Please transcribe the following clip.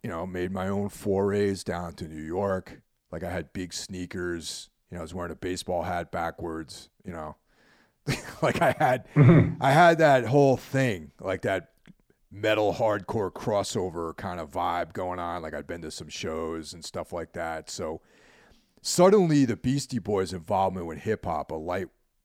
you know made my own forays down to new york like i had big sneakers you know i was wearing a baseball hat backwards you know like i had mm-hmm. i had that whole thing like that Metal hardcore crossover kind of vibe going on. Like, I'd been to some shows and stuff like that. So, suddenly, the Beastie Boys' involvement with hip hop, a light